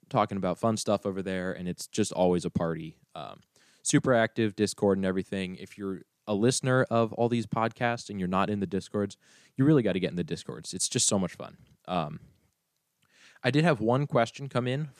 talking about fun stuff over there, and it's just always a party. Um, Super active Discord and everything. If you're a listener of all these podcasts and you're not in the Discords, you really got to get in the Discords. It's just so much fun. Um, I did have one question come in